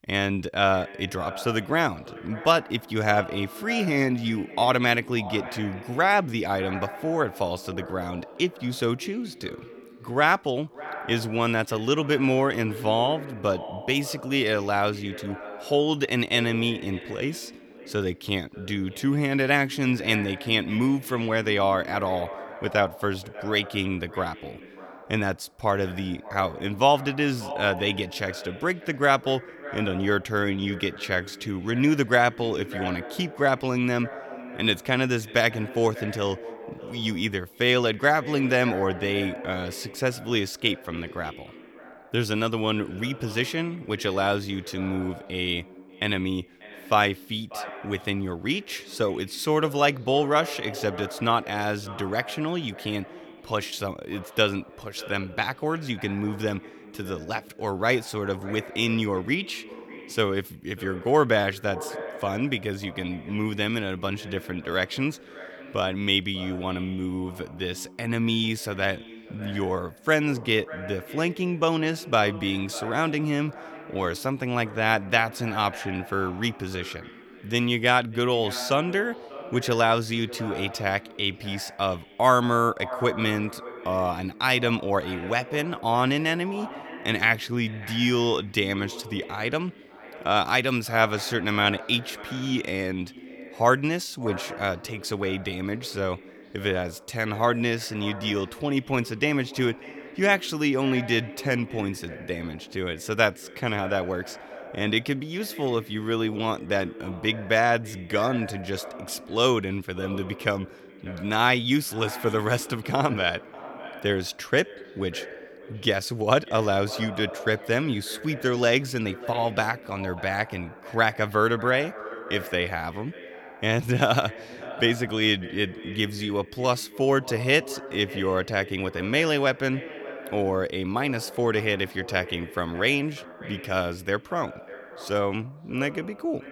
and uh, it drops to the ground. But if you have a free hand, you automatically get to grab the item before it falls to the ground if you so choose to. Grapple is one that's a little bit more involved, but basically it allows you to hold an enemy in place so they can't do two-handed actions and they can't move from where they are at all without first breaking the grapple and that's part of the how involved it is uh, they get checks to break the grapple and on your turn you get checks to renew the grapple if you want to keep grappling them and it's kind of this back and forth until you either fail at grappling them or they uh, successfully escape from the grapple there's another one, Reposition, which allows you to move a enemy five feet within your reach. So it's sort of like bull rush, except it's not as directional. You can't push some it doesn't push them backwards. You can move them to the left or right, sort of within your reach. So if if you're gorbash, that's fun because you can move them in a bunch of different directions. But maybe you want to move this enemy so that your friends get the flanking bonus by being surrounding him or something like that that's an option for reposition then you got good old sunder which allows you to attack a piece of armor equipment uh, an item or a weapon on an enemy and actually deal damage to the item uh, items have a certain amount of hp and hardness which uh, takes away damage so if it has 10 hardness and you deal 20 points of damage to it, you actually only did 10 points of damage to it. So that's kind of how that works. And it could be useful if you really want that big bad's gun to just explode and for them to become nigh useless for the rest of combat. There's trip, which, guess what, allows you to trip them. You sweep their legs and they fall back on their back and crack a vertebrae if they have them. And, uh,. Basically, it gives you a plus four to hit if you're attacking with a melee weapon, or a minus four to hit if you're attacking from range because they're prone. So, that could be cool.